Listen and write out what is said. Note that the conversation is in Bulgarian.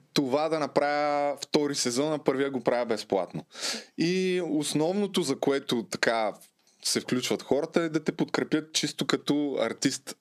това да направя втори сезон, а първия го правя безплатно. И основното, за което така се включват хората, е да те подкрепят чисто като артист.